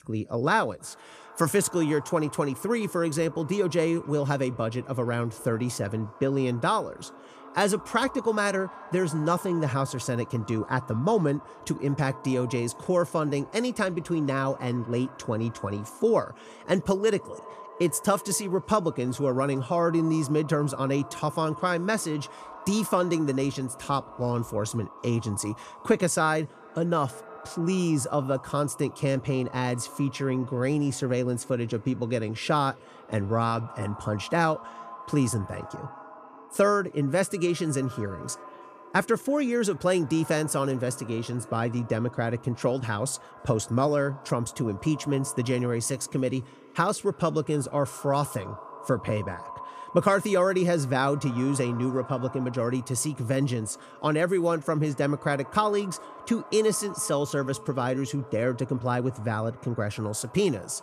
allowance. For fiscal year 2023, for example, DOJ will have a budget of around $37 billion. As a practical matter, there's nothing the House or Senate can do at the moment to impact DOJ's core funding anytime between now and late 2024. And politically, it's tough to see Republicans who are running hard in these midterms on a tough on crime message defunding the nation's top law enforcement agency. Quick aside, enough, please, of the constant campaign ads featuring grainy surveillance footage of people getting shot and robbed and punched out. Please and thank you. Third, investigations and hearings. After four years of playing defense on investigations by the Democratic-controlled House, post-Muller, Trump's two impeachments, the January 6th committee, House Republicans are frothing for payback. McCarthy already has vowed to use a new Republican majority to seek vengeance on everyone from his Democratic colleagues to innocent cell service providers who dared to comply with valid congressional subpoenas.